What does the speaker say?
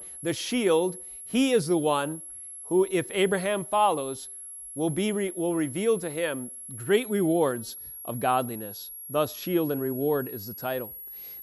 the shield he is the one who if Abraham follows will be will reveal to him great rewards of godliness thus shield and reward is the title